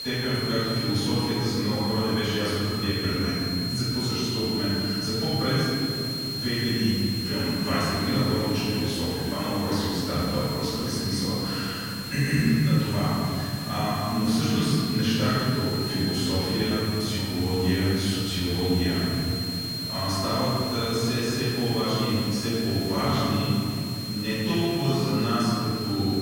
в която философията за много хора не беше ясно какъв е предметът. За какво съществува в момента? За какво през 2020 година хора учат философия? Това много хора си го задават този въпрос. Е какъв е смисъла? На това. А, но всъщност неща като философия, психология, социология а, стават все а, по-важни и все по-важни не толкова за нас като